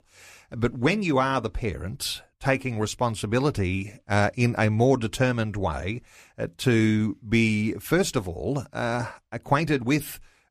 but when you are the parents, Taking responsibility uh, in a more determined way uh, to be, first of all, uh, acquainted with